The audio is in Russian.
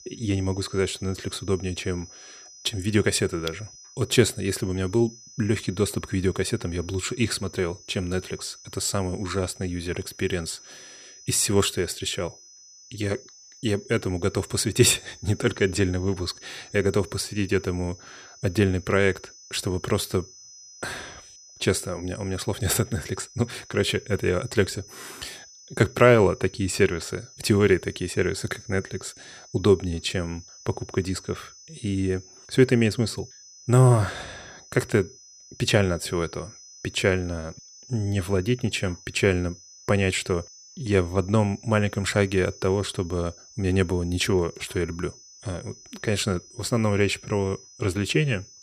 Я не могу сказать, что Netflix удобнее, чем... чем видеокассеты даже. Вот честно, если бы у меня был легкий доступ к видеокассетам, я бы лучше их смотрел, чем Netflix. Это самый ужасный юзер experience из всего, что я встречал. Я... Я этому готов посвятить не только отдельный выпуск, я готов посвятить этому отдельный проект, чтобы просто Честно, у меня, у меня слов нет от Netflix. Ну, короче, это я отвлекся. Как правило, такие сервисы, в теории такие сервисы, как Netflix, удобнее, чем покупка дисков. И все это имеет смысл. Но как-то печально от всего этого. Печально не владеть ничем. Печально понять, что я в одном маленьком шаге от того, чтобы у меня не было ничего, что я люблю. Конечно, в основном речь про развлечения.